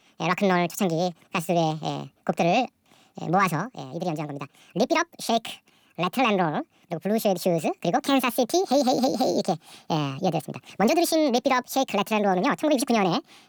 예, 락앤롤 초창기 가수들의 예, 곡들을 예, 모아서 예, 이들이 연주한 겁니다. Rip it up, shake, Let n d roll, 그리고 Blue s h a d e shoes, 그리고 Kansas City, Hey hey hey hey 이렇게. 예, 이어드렸습니다. 먼저 들으신 r i p 쉐이 t Up Shake Let's Roll'는요, 1969년에